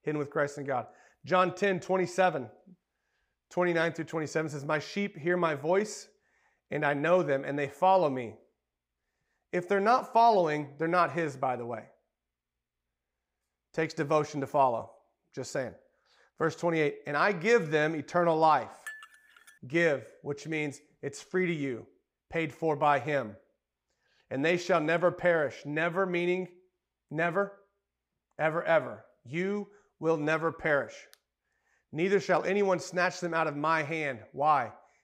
Hidden with Christ in God. John 10, 27. 29 through 27 says, My sheep hear my voice, and I know them, and they follow me. If they're not following, they're not his, by the way. It takes devotion to follow, just saying. Verse 28 and I give them eternal life. Give, which means it's free to you, paid for by him. And they shall never perish. Never, meaning never, ever, ever. You will never perish. Neither shall anyone snatch them out of my hand. Why?